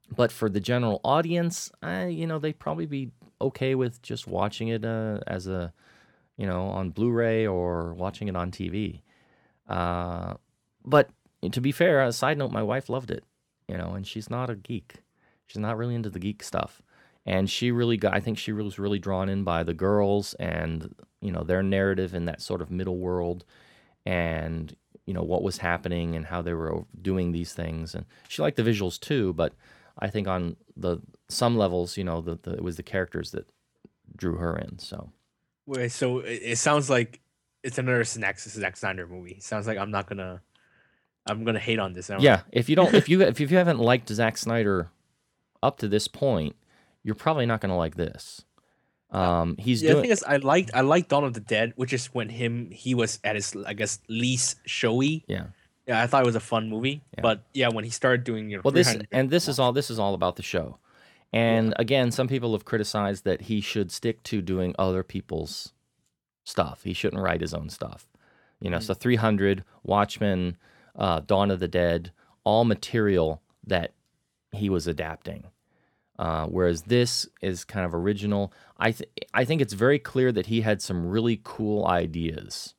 but for the general audience, eh, you know, they'd probably be okay with just watching it uh, as a, you know, on Blu-ray or watching it on TV. Uh, but to be fair, a side note, my wife loved it, you know, and she's not a geek; she's not really into the geek stuff. And she really got. I think she was really drawn in by the girls and you know their narrative in that sort of middle world, and you know what was happening and how they were doing these things. And she liked the visuals too. But I think on the some levels, you know, the, the, it was the characters that drew her in. So, wait. So it sounds like it's another Zack Snyder movie. It sounds like I'm not gonna. I'm gonna hate on this. Yeah. Know. If you don't. if you. If you haven't liked Zack Snyder up to this point you're probably not going to like this um, he's yeah, doing the thing is, I liked, I liked dawn of the dead which is when him he was at his i guess least showy yeah, yeah i thought it was a fun movie yeah. but yeah when he started doing you know, well, 300, and, 300, and this yeah. is all this is all about the show and yeah. again some people have criticized that he should stick to doing other people's stuff he shouldn't write his own stuff you know mm-hmm. so 300 watchmen uh, dawn of the dead all material that he was adapting uh, whereas this is kind of original. I, th- I think it's very clear that he had some really cool ideas